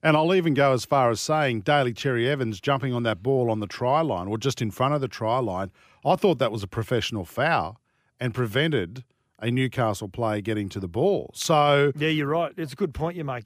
And I'll even go as far as saying Daily Cherry Evans jumping on that ball on the try line or just in front of the try line. I thought that was a professional foul and prevented a Newcastle player getting to the ball. So yeah, you're right. It's a good point you